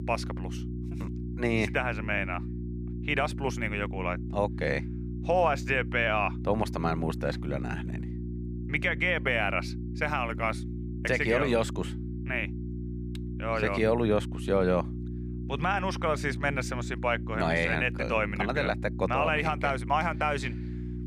paska plus. M, niin. Sitähän se meinaa. Hidas plus niin kuin joku laittaa. Okei. Okay. HSDPA. Tuommoista mä en muista edes kyllä nähneen. Mikä GBRS? Sehän oli kans. Se Sekin, oli joskus. Niin. Joo, joo. Sekin jo. oli joskus, joo joo. Mut mä en uskalla siis mennä semmoisiin paikkoihin, no, ei, missä netti k- Mä täysin, mä olen ihan täysin